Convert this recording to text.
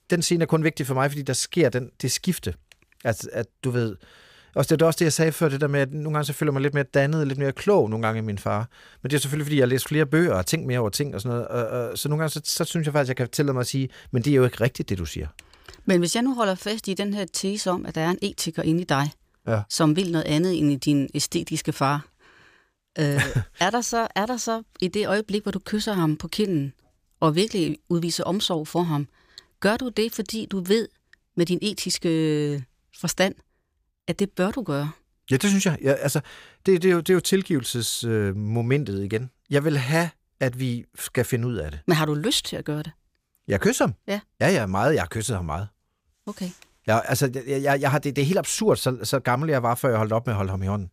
den scene er kun vigtig for mig, fordi der sker den, det skifte. Altså, at, at du ved... Og det er også det, jeg sagde før, det der med, at nogle gange så føler man lidt mere dannet, lidt mere klog nogle gange i min far. Men det er selvfølgelig, fordi jeg læser flere bøger og har tænkt mere over ting og sådan noget. Og, og, og, så nogle gange så, så, synes jeg faktisk, at jeg kan fortælle mig at sige, men det er jo ikke rigtigt, det du siger. Men hvis jeg nu holder fast i den her tese om, at der er en etiker inde i dig, Ja. som vil noget andet end i din æstetiske far. Øh, er, der så, er der så i det øjeblik, hvor du kysser ham på kinden, og virkelig udviser omsorg for ham, gør du det, fordi du ved med din etiske forstand, at det bør du gøre? Ja, det synes jeg. Ja, altså det, det er jo, jo tilgivelsesmomentet øh, igen. Jeg vil have, at vi skal finde ud af det. Men har du lyst til at gøre det? Jeg kysser ham. Ja, ja, ja meget. jeg har kysset ham meget. Okay. Ja, altså, jeg, jeg, jeg har, det, det er helt absurd, så, så gammel jeg var, før jeg holdt op med at holde ham i hånden.